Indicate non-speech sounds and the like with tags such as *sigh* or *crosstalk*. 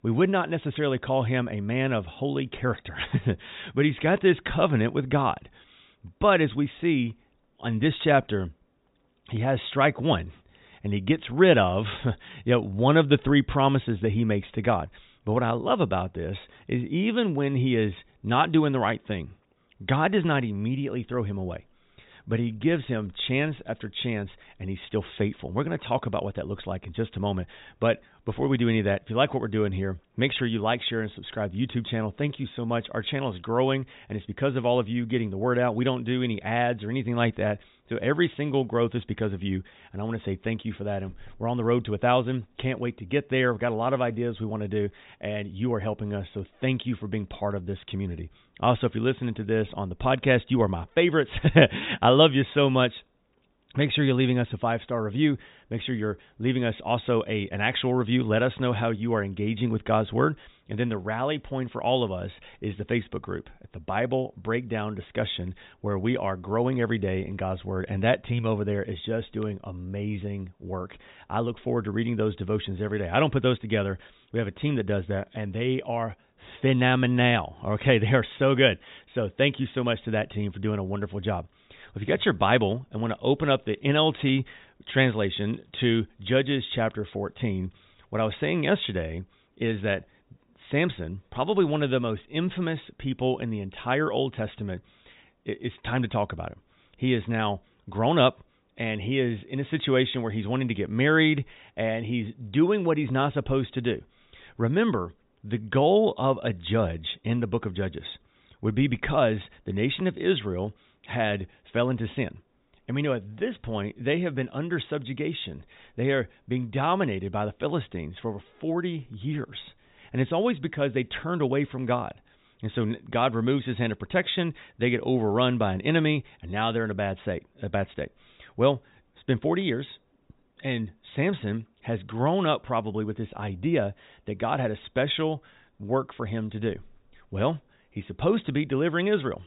We would not necessarily call him a man of holy character, *laughs* but he's got this covenant with God. But as we see on this chapter, he has strike one and he gets rid of you know, one of the three promises that he makes to god but what i love about this is even when he is not doing the right thing god does not immediately throw him away but he gives him chance after chance and he's still faithful and we're going to talk about what that looks like in just a moment but before we do any of that, if you like what we're doing here, make sure you like, share, and subscribe to the YouTube channel. Thank you so much. Our channel is growing and it's because of all of you getting the word out. We don't do any ads or anything like that. So every single growth is because of you. And I want to say thank you for that. And we're on the road to 1,000. Can't wait to get there. We've got a lot of ideas we want to do and you are helping us. So thank you for being part of this community. Also, if you're listening to this on the podcast, you are my favorites. *laughs* I love you so much. Make sure you're leaving us a five star review. Make sure you're leaving us also a, an actual review. Let us know how you are engaging with God's word. And then the rally point for all of us is the Facebook group at the Bible Breakdown Discussion, where we are growing every day in God's word. And that team over there is just doing amazing work. I look forward to reading those devotions every day. I don't put those together. We have a team that does that, and they are phenomenal. Okay, they are so good. So thank you so much to that team for doing a wonderful job. If you got your Bible and want to open up the NLT translation to Judges chapter 14, what I was saying yesterday is that Samson, probably one of the most infamous people in the entire Old Testament, it's time to talk about him. He is now grown up and he is in a situation where he's wanting to get married and he's doing what he's not supposed to do. Remember, the goal of a judge in the book of Judges. Would be because the nation of Israel had fallen into sin. And we know at this point they have been under subjugation. They are being dominated by the Philistines for over forty years. And it's always because they turned away from God. And so God removes his hand of protection, they get overrun by an enemy, and now they're in a bad state, a bad state. Well, it's been forty years, and Samson has grown up probably with this idea that God had a special work for him to do. Well, he's supposed to be delivering israel